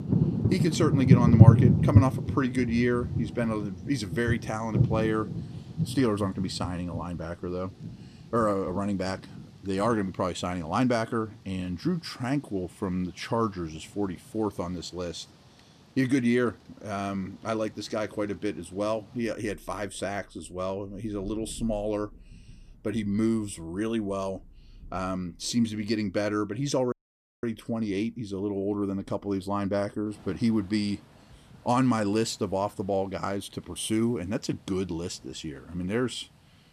He could certainly get on the market. Coming off a pretty good year, he's been a, he's a very talented player. Steelers aren't going to be signing a linebacker though. Or a running back. They are going to be probably signing a linebacker. And Drew Tranquil from the Chargers is 44th on this list. He had a good year. Um, I like this guy quite a bit as well. He, he had five sacks as well. He's a little smaller, but he moves really well. Um, seems to be getting better, but he's already 28. He's a little older than a couple of these linebackers, but he would be on my list of off the ball guys to pursue. And that's a good list this year. I mean, there's.